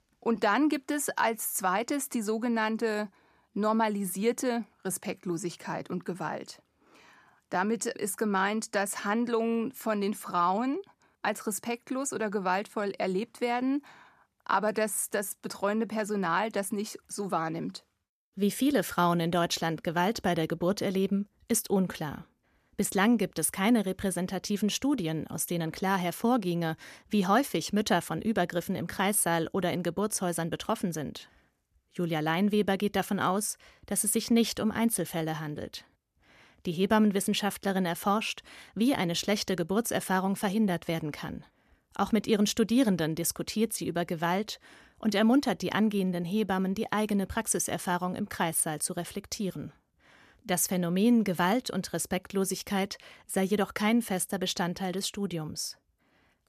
Und dann gibt es als zweites die sogenannte normalisierte Respektlosigkeit und Gewalt. Damit ist gemeint, dass Handlungen von den Frauen, als respektlos oder gewaltvoll erlebt werden, aber dass das betreuende Personal das nicht so wahrnimmt. Wie viele Frauen in Deutschland Gewalt bei der Geburt erleben, ist unklar. Bislang gibt es keine repräsentativen Studien, aus denen klar hervorginge, wie häufig Mütter von Übergriffen im Kreissaal oder in Geburtshäusern betroffen sind. Julia Leinweber geht davon aus, dass es sich nicht um Einzelfälle handelt. Die Hebammenwissenschaftlerin erforscht, wie eine schlechte Geburtserfahrung verhindert werden kann. Auch mit ihren Studierenden diskutiert sie über Gewalt und ermuntert die angehenden Hebammen, die eigene Praxiserfahrung im Kreissaal zu reflektieren. Das Phänomen Gewalt und Respektlosigkeit sei jedoch kein fester Bestandteil des Studiums.